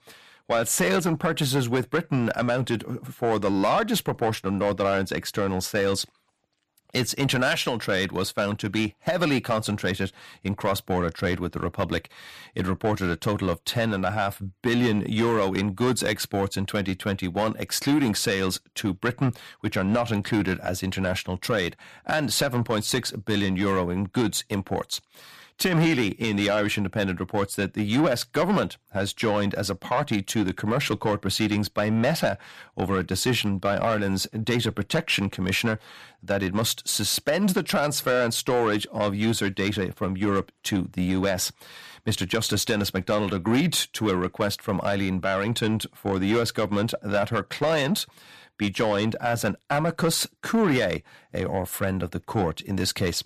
While sales and purchases with Britain amounted for the largest proportion of Northern Ireland's external sales, its international trade was found to be heavily concentrated in cross border trade with the Republic. It reported a total of 10.5 billion euro in goods exports in 2021, excluding sales to Britain, which are not included as international trade, and 7.6 billion euro in goods imports. Tim Healy in the Irish Independent reports that the US government has joined as a party to the commercial court proceedings by Meta over a decision by Ireland's Data Protection Commissioner that it must suspend the transfer and storage of user data from Europe to the US. Mr. Justice Dennis MacDonald agreed to a request from Eileen Barrington for the US government that her client. Be joined as an amicus curiae, or friend of the court in this case.